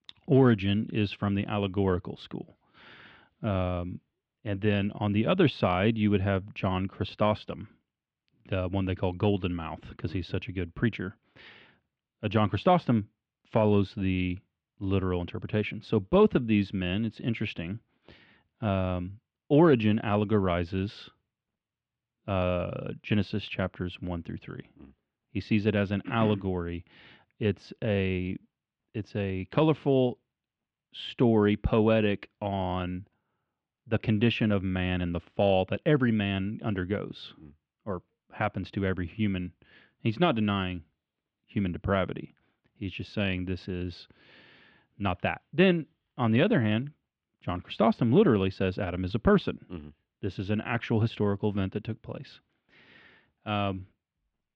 origin is from the allegorical school um, and then on the other side you would have john christostom the one they call golden mouth because he's such a good preacher uh, john christostom follows the literal interpretation so both of these men it's interesting um origin allegorizes uh Genesis chapters 1 through 3. He sees it as an allegory. It's a it's a colorful story poetic on the condition of man and the fall that every man undergoes mm. or happens to every human. He's not denying human depravity. He's just saying this is not that. Then on the other hand, John Chrysostom literally says Adam is a person. Mm-hmm. This is an actual historical event that took place. Um,